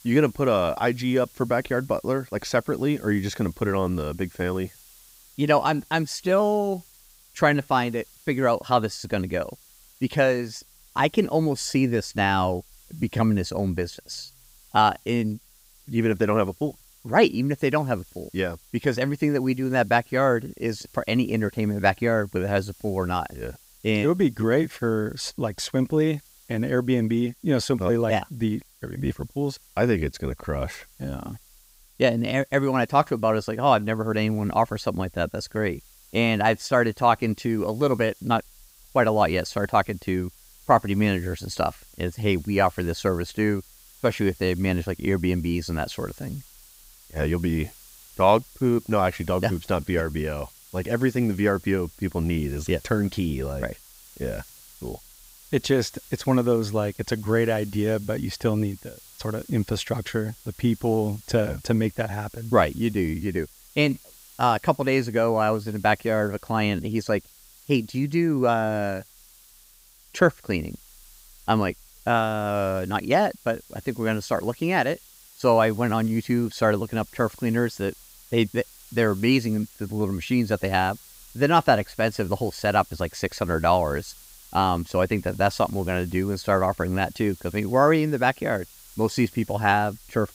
You going to put a IG up for backyard butler like separately or are you just going to put it on the big family? You know, I'm I'm still trying to find it figure out how this is going to go because I can almost see this now becoming its own business. Uh, in even if they don't have a pool, right? Even if they don't have a pool. Yeah, because everything that we do in that backyard is for any entertainment backyard whether it has a pool or not. Yeah. And, it would be great for like Swimply. And Airbnb, you know, simply oh, like yeah. the Airbnb for pools. I think it's gonna crush. Yeah, yeah. And everyone I talked to about it is like, oh, I've never heard anyone offer something like that. That's great. And I've started talking to a little bit, not quite a lot yet. Started talking to property managers and stuff. Is hey, we offer this service too, especially if they manage like Airbnbs and that sort of thing. Yeah, you'll be dog poop. No, actually, dog no. poops not VRBO. Like everything the VRPO people need is like yeah turnkey. Like right. yeah, that's cool. It just—it's one of those like it's a great idea, but you still need the sort of infrastructure, the people to to make that happen. Right, you do, you do. And uh, a couple of days ago, I was in the backyard of a client. And he's like, "Hey, do you do uh, turf cleaning?" I'm like, uh, "Not yet, but I think we're going to start looking at it." So I went on YouTube, started looking up turf cleaners. That they—they're they, amazing. The little machines that they have—they're not that expensive. The whole setup is like six hundred dollars. Um, so, I think that that's something we're going to do and start offering that too. Cause we're already in the backyard. Most of these people have turf